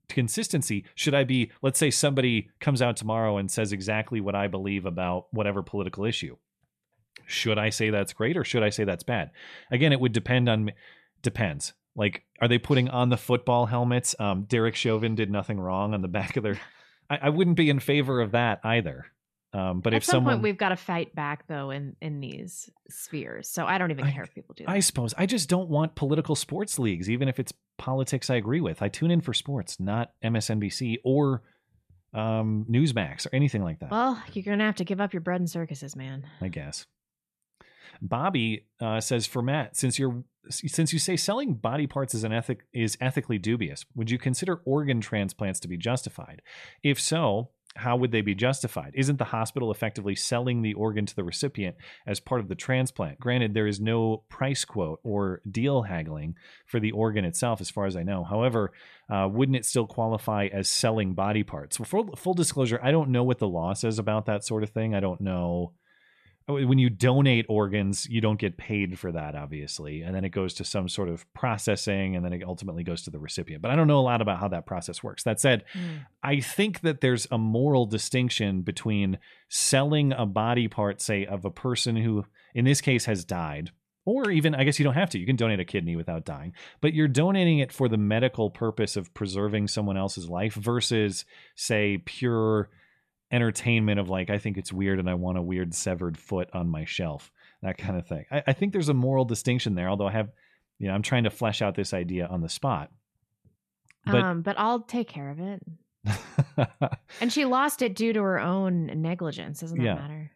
consistency should i be let's say somebody comes out tomorrow and says exactly what i believe about whatever political issue should i say that's great or should i say that's bad again it would depend on depends like are they putting on the football helmets um, derek chauvin did nothing wrong on the back of their i, I wouldn't be in favor of that either um, but At if some someone point, we've got to fight back, though, in in these spheres. So I don't even care I, if people do. That. I suppose I just don't want political sports leagues. Even if it's politics, I agree with. I tune in for sports, not MSNBC or um, Newsmax or anything like that. Well, you're gonna have to give up your bread and circuses, man. I guess. Bobby uh, says for Matt, since you're since you say selling body parts is an ethic is ethically dubious, would you consider organ transplants to be justified? If so how would they be justified isn't the hospital effectively selling the organ to the recipient as part of the transplant granted there is no price quote or deal haggling for the organ itself as far as i know however uh, wouldn't it still qualify as selling body parts well, for full, full disclosure i don't know what the law says about that sort of thing i don't know when you donate organs, you don't get paid for that, obviously. And then it goes to some sort of processing and then it ultimately goes to the recipient. But I don't know a lot about how that process works. That said, mm. I think that there's a moral distinction between selling a body part, say, of a person who, in this case, has died, or even, I guess you don't have to. You can donate a kidney without dying, but you're donating it for the medical purpose of preserving someone else's life versus, say, pure. Entertainment of, like, I think it's weird and I want a weird severed foot on my shelf, that kind of thing. I, I think there's a moral distinction there, although I have, you know, I'm trying to flesh out this idea on the spot. But, um, but I'll take care of it. and she lost it due to her own negligence. Doesn't that yeah. matter?